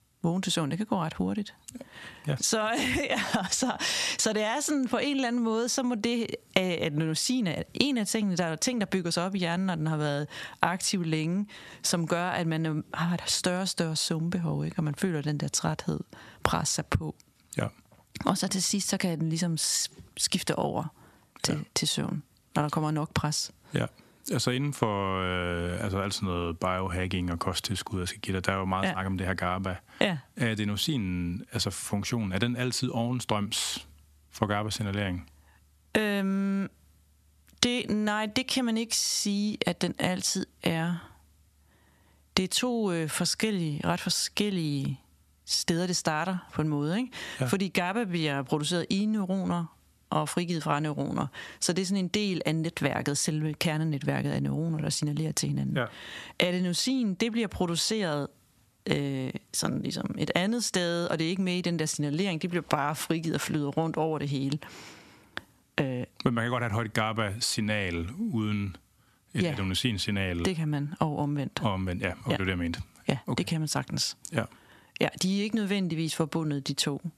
vågen til søvn, det kan gå ret hurtigt. Yes. Så, ja, så, så det er sådan, på en eller anden måde, så må det, at når at du en af tingene, der er ting, der bygger sig op i hjernen, når den har været aktiv længe, som gør, at man har et større og større ikke, og man føler at den der træthed, presser på. Ja. Og så til sidst, så kan den ligesom skifte over til, ja. til søvn, når der kommer nok pres. Ja. altså så inden for øh, altså, alt sådan noget biohacking og kosttilskud, dig, der er jo meget ja. snak om det her gaba Ja, adenosin, altså funktionen, er den altid ovenstrøms for GABA-signalering? Øhm, det, nej, det kan man ikke sige, at den altid er. Det er to øh, forskellige, ret forskellige steder, det starter på en måde, ikke? Ja. Fordi GABA bliver produceret i neuroner og frigivet fra neuroner. Så det er sådan en del af netværket, selve kernenetværket af neuroner, der signalerer til hinanden. Ja, adenosin, det bliver produceret. Øh, sådan ligesom et andet sted, og det er ikke med i den der signalering, de bliver bare frigivet og flyder rundt over det hele. Øh, Men man kan godt have et højt GABA-signal uden et ja, signal. det kan man, og omvendt. Og omvendt ja, og ja. det er det, jeg mente. Ja, okay. det kan man sagtens. Ja. ja, de er ikke nødvendigvis forbundet, de to.